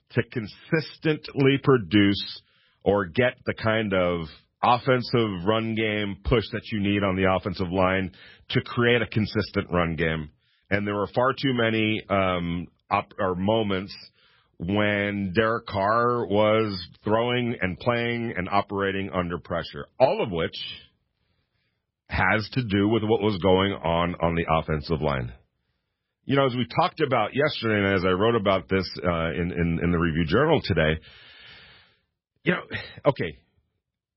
to consistently produce or get the kind of offensive run game push that you need on the offensive line to create a consistent run game. And there were far too many um, op- or moments when Derek Carr was throwing and playing and operating under pressure, all of which has to do with what was going on on the offensive line. You know, as we talked about yesterday, and as I wrote about this uh, in, in in the Review Journal today, you know, okay,